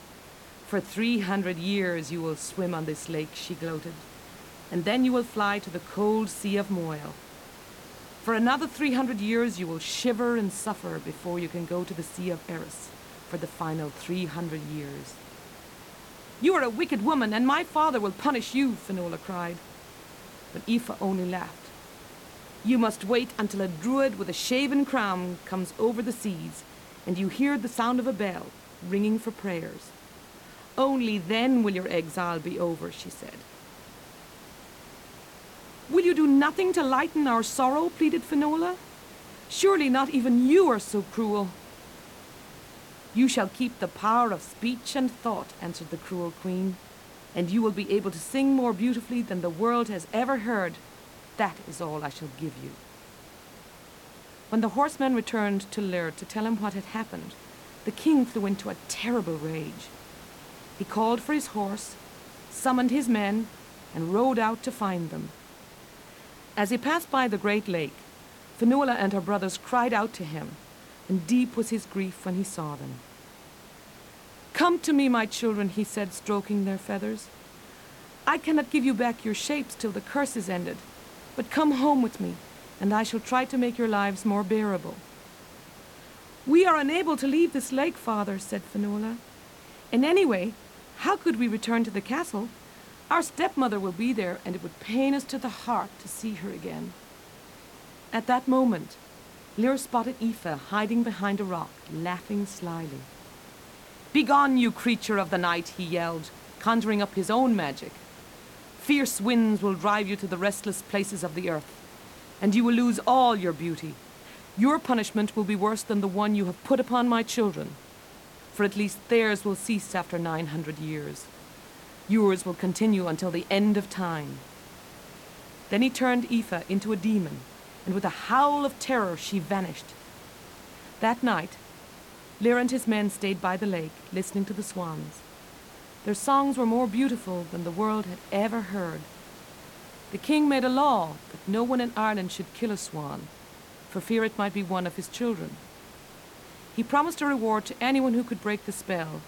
For three hundred years you will swim on this lake, she gloated, and then you will fly to the cold sea of Moyle. For another three hundred years you will shiver and suffer before you can go to the Sea of Eris for the final three hundred years. You are a wicked woman, and my father will punish you, Finola cried. But Aoife only laughed. You must wait until a druid with a shaven crown comes over the seas and you hear the sound of a bell ringing for prayers. Only then will your exile be over, she said. Will you do nothing to lighten our sorrow? pleaded Finola. Surely not even you are so cruel. You shall keep the power of speech and thought, answered the cruel queen, and you will be able to sing more beautifully than the world has ever heard. That is all I shall give you. When the horseman returned to Lyr to tell him what had happened, the king flew into a terrible rage. He called for his horse, summoned his men, and rode out to find them. As he passed by the great lake, Fenula and her brothers cried out to him, and deep was his grief when he saw them. Come to me, my children, he said, stroking their feathers. I cannot give you back your shapes till the curse is ended, but come home with me, and I shall try to make your lives more bearable. We are unable to leave this lake, father, said Fenula. any way, how could we return to the castle? our stepmother will be there and it would pain us to the heart to see her again at that moment lir spotted efa hiding behind a rock laughing slyly begone you creature of the night he yelled conjuring up his own magic. fierce winds will drive you to the restless places of the earth and you will lose all your beauty your punishment will be worse than the one you have put upon my children for at least theirs will cease after nine hundred years yours will continue until the end of time then he turned epha into a demon and with a howl of terror she vanished. that night leir and his men stayed by the lake listening to the swans their songs were more beautiful than the world had ever heard the king made a law that no one in ireland should kill a swan for fear it might be one of his children he promised a reward to anyone who could break the spell